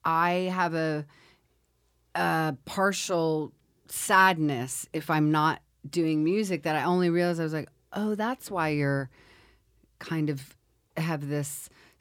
I have a, a partial sadness if I'm not doing music that I only realized I was like, oh, that's why you're kind of have this